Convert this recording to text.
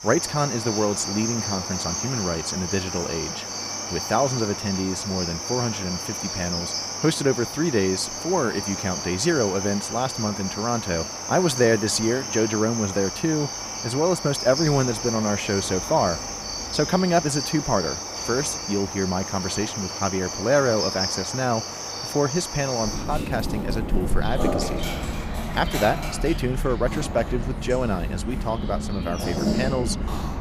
RightsCon is the world's leading conference on human rights in the digital age, with thousands of attendees, more than 450 panels, hosted over three days, four, if you count day zero, events last month in Toronto. I was there this year, Joe Jerome was there too, as well as most everyone that's been on our show so far. So, coming up is a two parter. First, you'll hear my conversation with Javier Palero of Access Now before his panel on podcasting as a tool for advocacy. After that, stay tuned for a retrospective with Joe and I as we talk about some of our favorite panels,